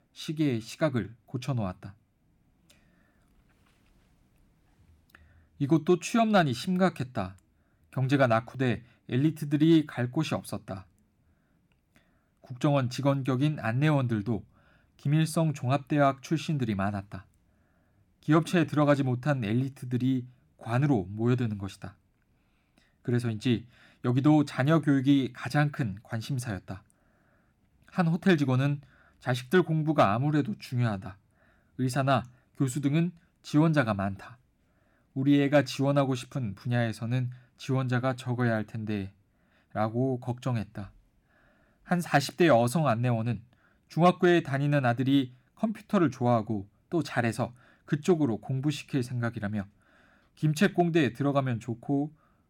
시계의 시각을 고쳐놓았다. 이것도 취업난이 심각했다. 경제가 낙후돼 엘리트들이 갈 곳이 없었다. 국정원 직원 격인 안내원들도 김일성 종합대학 출신들이 많았다. 기업체에 들어가지 못한 엘리트들이 관으로 모여드는 것이다. 그래서인지 여기도 자녀 교육이 가장 큰 관심사였다. 한 호텔 직원은 자식들 공부가 아무래도 중요하다. 의사나 교수 등은 지원자가 많다. 우리 애가 지원하고 싶은 분야에서는 지원자가 적어야 할 텐데. 라고 걱정했다. 한 40대 여성 안내원은 중학교에 다니는 아들이 컴퓨터를 좋아하고 또 잘해서 그쪽으로 공부시킬 생각이라며 김책공대에 들어가면 좋고